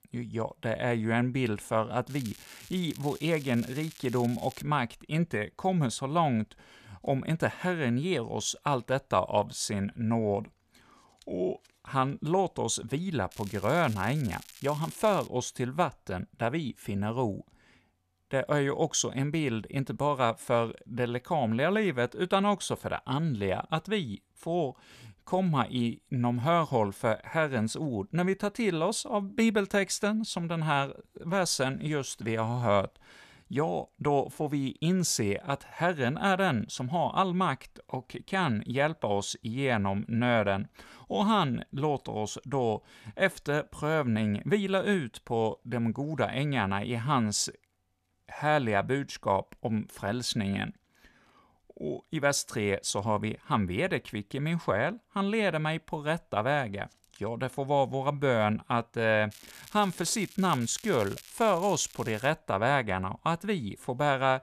Ja, det är ju en bild för att vi i vår egen rikedom och makt inte kommer så långt om inte Herren ger oss allt detta av sin nåd. Och han låter oss vila på gröna ängar, ja, han för oss till vatten, där vi finner ro. Det är ju också en bild, inte bara för det lekamliga livet, utan också för det andliga, att vi får komma i någon hörhåll för Herrens ord, när vi tar till oss av bibeltexten, som den här versen just vi har hört. Ja, då får vi inse att Herren är den som har all makt och kan hjälpa oss genom nöden. Och han låter oss då, efter prövning, vila ut på de goda ängarna i hans härliga budskap om frälsningen.” Och i vers 3 så har vi ”Han veder kvick i min själ, han leder mig på rätta vägar.” Ja, det får vara våra bön att eh, han för sitt namns skull för oss på de rätta vägarna, och att vi får bära